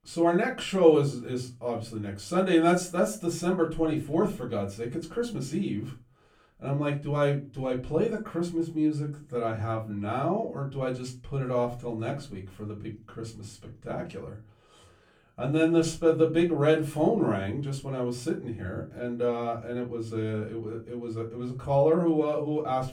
so. Our next show is is obviously next Sunday, and that's that's December twenty fourth. For God's sake, it's Christmas Eve, and I'm like, do I do I play the Christmas music that I have now, or do I just put it off till next week for the big Christmas spectacular? And then the sp- the big red phone rang just when I was sitting here, and uh, and it was a it, w- it was a it was a caller who uh, who asked